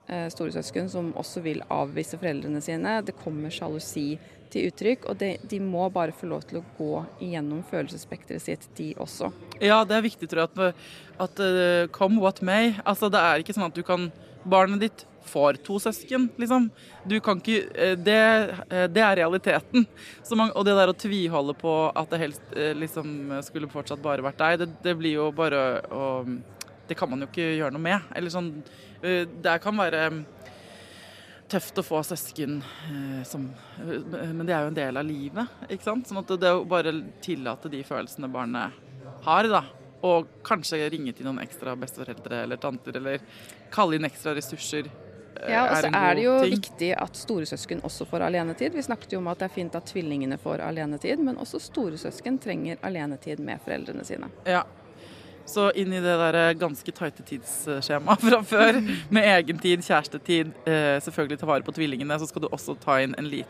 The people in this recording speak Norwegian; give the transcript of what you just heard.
storesøsken som også vil avvise foreldrene sine, det kommer sjalusi til uttrykk. Og det, de må bare få lov til å gå igjennom følelsesspekteret sitt, de også. Ja, det er viktig, tror jeg, at, at uh, Come what may. Altså, det er ikke sånn at du kan Barnet ditt får to søsken, liksom. Du kan ikke Det, det er realiteten! Så mange, og det der å tviholde på at det helst liksom skulle fortsatt bare vært deg, det, det blir jo bare å Det kan man jo ikke gjøre noe med. Eller sånn Det kan være tøft å få søsken som Men det er jo en del av livet, ikke sant? Så sånn det er å bare tillate de følelsene barnet har, da, og kanskje ringe til noen ekstra besteforeldre eller tanter, eller kalle inn ekstra ressurser ja, og så er det jo viktig at storesøsken også får alenetid. Vi snakket jo om at det er fint at tvillingene får alenetid, men også storesøsken trenger alenetid med foreldrene sine. Ja. Så inn i det derre ganske tighte tidsskjema fra før, med egen tid, kjærestetid, selvfølgelig ta vare på tvillingene, så skal du også ta inn en